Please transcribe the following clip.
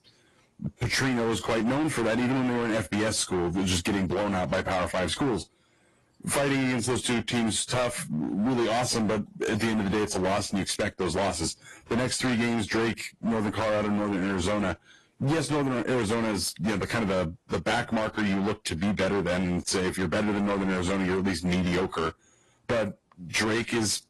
uh, was is quite known for that. Even when they were an FBS school, just getting blown out by Power Five schools fighting against those two teams tough really awesome but at the end of the day it's a loss and you expect those losses the next three games drake northern colorado northern arizona yes northern arizona is you know the kind of the, the back marker you look to be better than and say if you're better than northern arizona you're at least mediocre but drake is